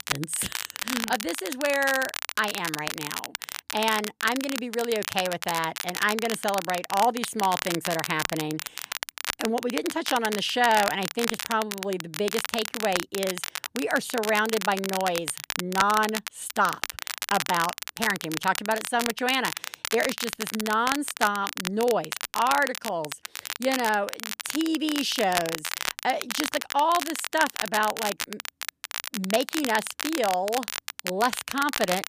of mm-hmm. this is where I am right now. And I'm going to be really okay with that. And I'm going to celebrate all these small things that are happening. And what we didn't touch on on the show, and I think is probably the biggest takeaway, is we are surrounded by noise nonstop about parenting. We talked about it some with Joanna. There is just this nonstop noise, articles, you know, TV shows, uh, just like all this stuff about like m- making us feel less confident